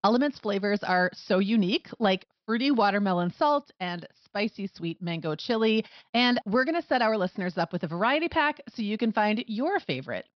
Element's flavors are so unique, like fruity watermelon salt and spicy sweet mango chili. And we're going to set our listeners up with a variety pack so you can find your favorite.